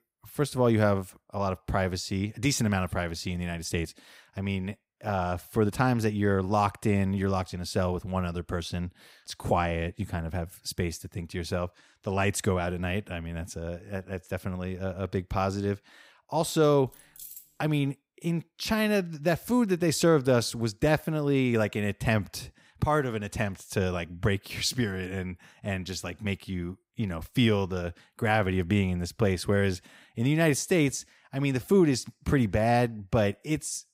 first of all, you have a lot of privacy, a decent amount of privacy in the United States. I mean, uh, for the times that you're locked in, you're locked in a cell with one other person. It's quiet. You kind of have space to think to yourself. The lights go out at night. I mean, that's a that's definitely a, a big positive. Also, I mean. In China, that food that they served us was definitely like an attempt, part of an attempt to like break your spirit and, and just like make you, you know, feel the gravity of being in this place. Whereas in the United States, I mean, the food is pretty bad, but it's